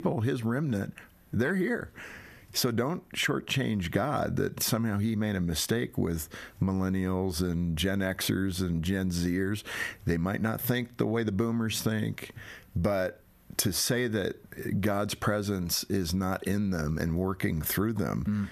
His remnant, they're here. So don't shortchange God that somehow He made a mistake with millennials and Gen Xers and Gen Zers. They might not think the way the boomers think, but to say that God's presence is not in them and working through them mm.